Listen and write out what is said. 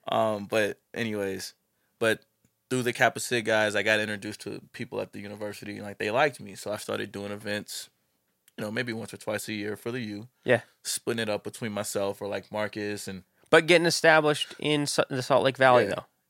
Um, but anyways, but through the Kappa City guys, I got introduced to people at the university and like they liked me. So I started doing events, you know, maybe once or twice a year for the U. Yeah. Splitting it up between myself or like Marcus and But getting established in the Salt Lake Valley yeah. though.